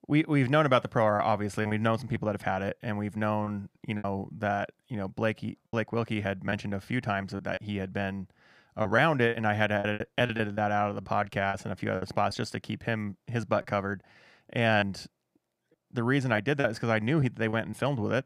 we we've known about the pro obviously, and we've known some people that have had it, and we've known you know that you know Blakey Blake Wilkie had mentioned a few times that he had been around it, and I had edit, edited that out of the podcast and a few other spots just to keep him his butt covered, and the reason i did that is because i knew he, they went and filmed with it